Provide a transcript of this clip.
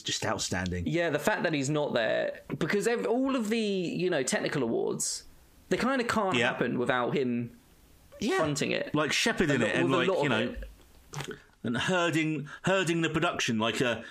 just outstanding. Yeah, the fact that he's not there, because every, all of the you know technical awards, they kind of can't yeah. happen without him. Yeah. Fronting it. Like shepherding it and like you know and herding herding the production like a